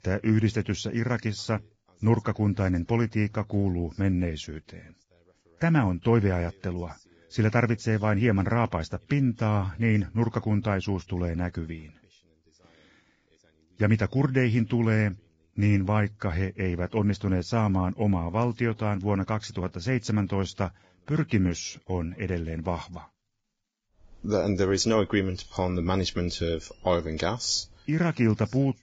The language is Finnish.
yhdistetyssä Irakissa nurkkakuntainen politiikka kuuluu menneisyyteen. Tämä on toiveajattelua, sillä tarvitsee vain hieman raapaista pintaa, niin nurkkakuntaisuus tulee näkyviin. Ja mitä kurdeihin tulee, niin vaikka he eivät onnistuneet saamaan omaa valtiotaan vuonna 2017, pyrkimys on edelleen vahva. Irakilta